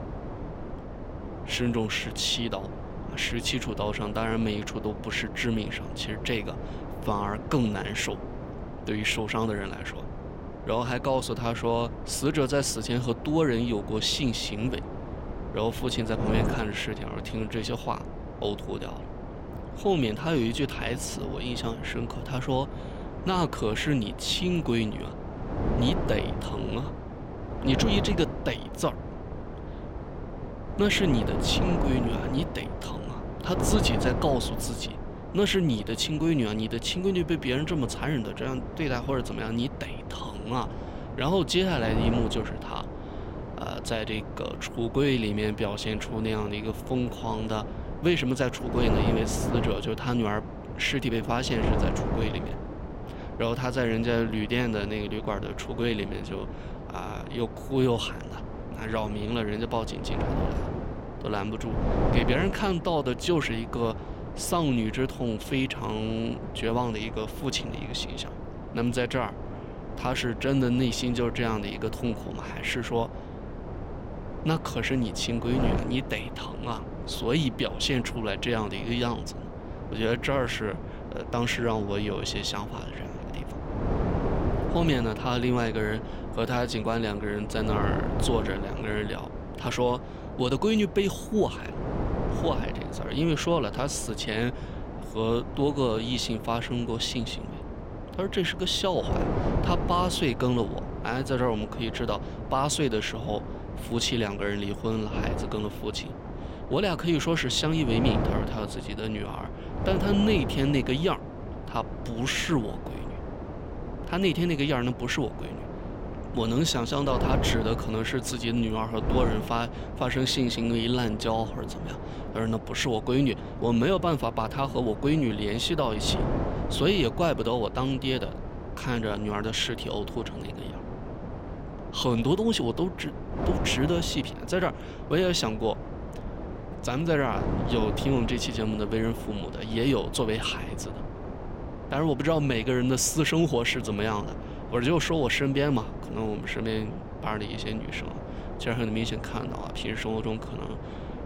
，身中十七刀啊，十七处刀伤，当然每一处都不是致命伤。其实这个。反而更难受，对于受伤的人来说。然后还告诉他说，死者在死前和多人有过性行为。然后父亲在旁边看着尸体，而听着这些话，呕吐掉了。后面他有一句台词我印象很深刻，他说：“那可是你亲闺女啊，你得疼啊！你注意这个‘得’字儿，那是你的亲闺女啊，你得疼啊！”他自己在告诉自己。那是你的亲闺女啊！你的亲闺女被别人这么残忍的这样对待，或者怎么样，你得疼啊！然后接下来的一幕就是他呃，在这个橱柜里面表现出那样的一个疯狂的。为什么在橱柜呢？因为死者就是他女儿尸体被发现是在橱柜里面。然后他在人家旅店的那个旅馆的橱柜里面就啊、呃，又哭又喊的，啊，扰民了，人家报警，警察都来了。都拦不住，给别人看到的就是一个丧女之痛，非常绝望的一个父亲的一个形象。那么，在这儿，他是真的内心就是这样的一个痛苦吗？还是说，那可是你亲闺女啊，你得疼啊，所以表现出来这样的一个样子呢？我觉得这儿是呃，当时让我有一些想法的这样一个地方。后面呢，他另外一个人和他警官两个人在那儿坐着，两个人聊。他说：“我的闺女被祸害了，祸害这个字儿，因为说了，她死前和多个异性发生过性行为。”他说：“这是个笑话呀！他八岁跟了我，哎，在这儿我们可以知道，八岁的时候夫妻两个人离婚了，孩子跟了父亲，我俩可以说是相依为命。”他说：“他有自己的女儿，但他那天那个样儿，她不是我闺女，他那天那个样儿，那不是我闺女。”我能想象到他指的可能是自己的女儿和多人发发生性行为滥交或者怎么样。他说那不是我闺女，我没有办法把她和我闺女联系到一起，所以也怪不得我当爹的看着女儿的尸体呕吐成那个样。很多东西我都值都值得细品。在这儿我也想过，咱们在这儿有听我们这期节目的为人父母的，也有作为孩子的。但是我不知道每个人的私生活是怎么样的，我就说我身边嘛，可能我们身边班里一些女生，其实很明显看到啊，平时生活中可能